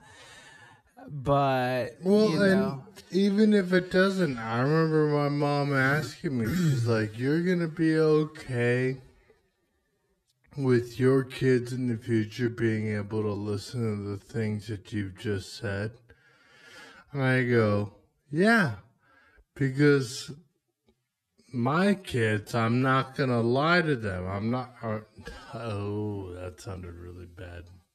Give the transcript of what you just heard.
but well you know. and even if it doesn't i remember my mom asking me she's like you're going to be okay with your kids in the future being able to listen to the things that you've just said and i go yeah because my kids i'm not going to lie to them i'm not oh that sounded really bad